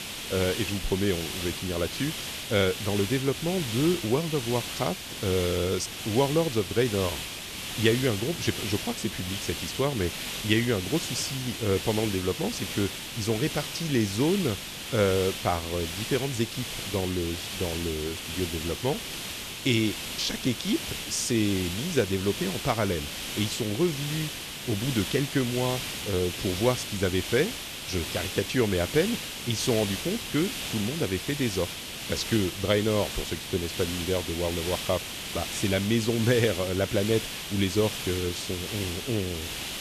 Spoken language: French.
et je vous promets, on, je vais finir là-dessus, euh, dans le développement de World of Warcraft euh, Warlords of Draenor. Il y a eu un gros... Je, je crois que c'est public cette histoire, mais il y a eu un gros souci euh, pendant le développement, c'est que ils ont réparti les zones euh, par différentes équipes dans le, dans le studio de développement, et chaque équipe s'est mise à développer en parallèle, et ils sont revenus... Au bout de quelques mois euh, pour voir ce qu'ils avaient fait, je caricature, mais à peine, et ils se sont rendus compte que tout le monde avait fait des orques. Parce que Draenor, pour ceux qui connaissent pas l'univers de World of Warcraft, bah, c'est la maison-mère, la planète où les orques sont, ont, ont,